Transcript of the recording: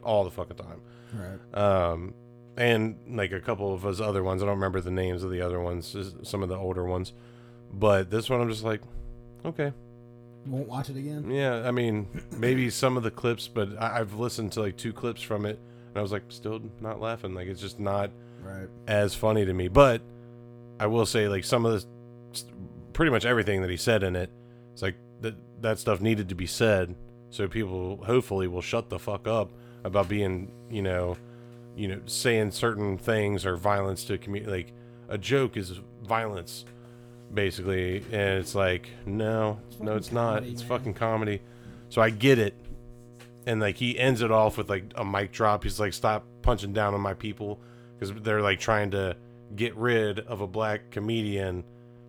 all the fucking time. Right. Um and like a couple of those other ones. I don't remember the names of the other ones, just some of the older ones. But this one I'm just like, okay. Won't watch it again. Yeah, I mean, maybe some of the clips, but I've listened to like two clips from it, and I was like, still not laughing. Like it's just not right as funny to me. But I will say, like some of this, pretty much everything that he said in it, it's like that that stuff needed to be said, so people hopefully will shut the fuck up about being, you know, you know, saying certain things or violence to a community Like a joke is violence basically and it's like no it's no it's comedy, not it's man. fucking comedy so i get it and like he ends it off with like a mic drop he's like stop punching down on my people cuz they're like trying to get rid of a black comedian